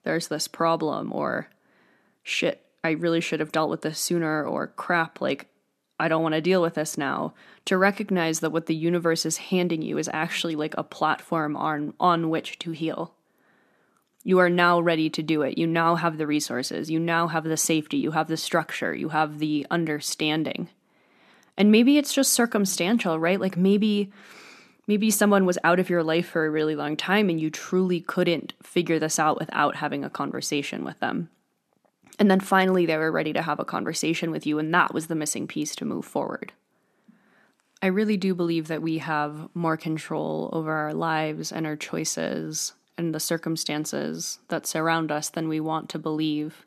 there's this problem or shit i really should have dealt with this sooner or crap like i don't want to deal with this now to recognize that what the universe is handing you is actually like a platform on on which to heal you are now ready to do it. You now have the resources. You now have the safety. You have the structure. You have the understanding. And maybe it's just circumstantial, right? Like maybe maybe someone was out of your life for a really long time and you truly couldn't figure this out without having a conversation with them. And then finally they were ready to have a conversation with you and that was the missing piece to move forward. I really do believe that we have more control over our lives and our choices. And the circumstances that surround us than we want to believe.